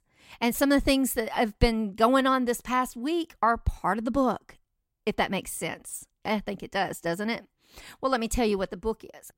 and some of the things that have been going on this past week are part of the book if that makes sense and i think it does doesn't it well let me tell you what the book is